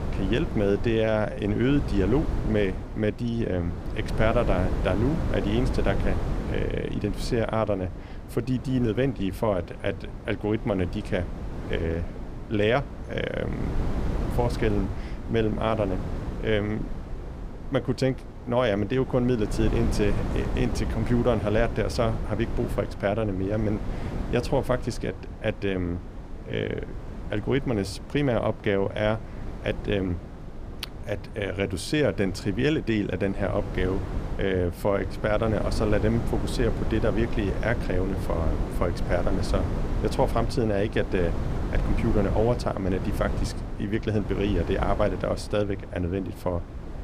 kan hjælpe med, det er en øget dialog med, med de øh, eksperter der der nu er de eneste der kan øh, identificere arterne, fordi de er nødvendige for at at algoritmerne de kan øh, lære øh, forskellen mellem arterne. Øhm, man kunne tænke, nå ja, men det er jo kun midlertidigt indtil, indtil computeren har lært det, og så har vi ikke brug for eksperterne mere, men jeg tror faktisk, at, at, at øhm, øh, algoritmernes primære opgave er, at, øhm, at øh, reducere den trivielle del af den her opgave øh, for eksperterne, og så lade dem fokusere på det, der virkelig er krævende for, for eksperterne, så jeg tror fremtiden er ikke, at øh, at computerne overtager, men at de faktisk i virkeligheden beriger det arbejde, der også stadigvæk er nødvendigt for